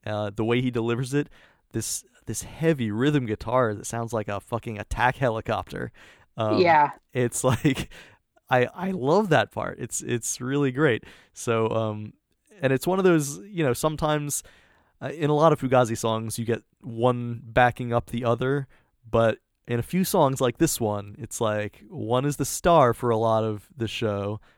uh, the way he delivers it. This. This heavy rhythm guitar that sounds like a fucking attack helicopter. Um, yeah, it's like I I love that part. It's it's really great. So um, and it's one of those you know sometimes uh, in a lot of Fugazi songs you get one backing up the other, but in a few songs like this one, it's like one is the star for a lot of the show,